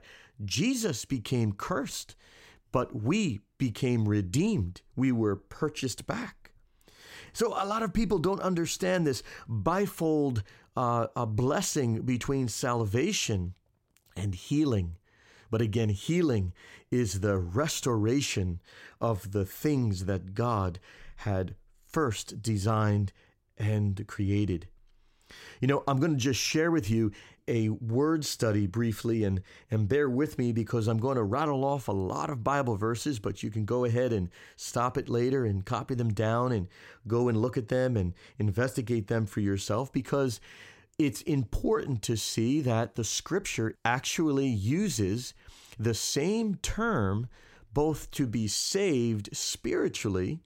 jesus became cursed but we became redeemed we were purchased back so a lot of people don't understand this bifold uh, a blessing between salvation and healing but again healing is the restoration of the things that god had first designed and created. You know, I'm going to just share with you a word study briefly and and bear with me because I'm going to rattle off a lot of Bible verses, but you can go ahead and stop it later and copy them down and go and look at them and investigate them for yourself because it's important to see that the scripture actually uses the same term both to be saved spiritually